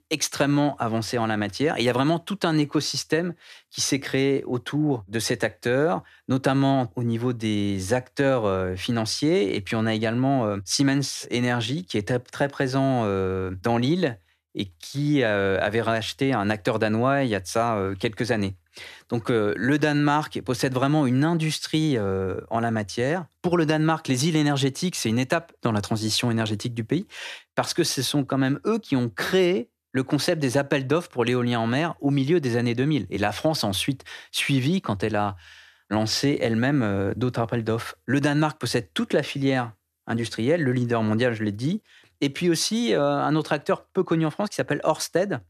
extrêmement avancés en la matière. Et il y a vraiment tout un écosystème qui s'est créé autour de cet acteur, notamment au niveau des acteurs euh, financiers. Et puis on a également euh, Siemens Energy qui est très, très présent euh, dans l'île et qui euh, avait racheté un acteur danois il y a de ça euh, quelques années. Donc, euh, le Danemark possède vraiment une industrie euh, en la matière. Pour le Danemark, les îles énergétiques, c'est une étape dans la transition énergétique du pays, parce que ce sont quand même eux qui ont créé le concept des appels d'offres pour l'éolien en mer au milieu des années 2000. Et la France a ensuite suivi quand elle a lancé elle-même euh, d'autres appels d'offres. Le Danemark possède toute la filière industrielle, le leader mondial, je l'ai dit. Et puis aussi euh, un autre acteur peu connu en France qui s'appelle Ørsted,